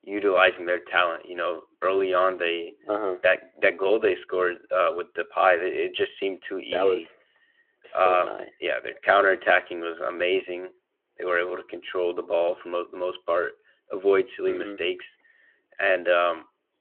utilizing their talent you know early on they uh-huh. that that goal they scored uh with Depay it just seemed too easy that was so uh, nice. yeah their counter attacking was amazing they were able to control the ball for the most part, avoid silly mm-hmm. mistakes, and um,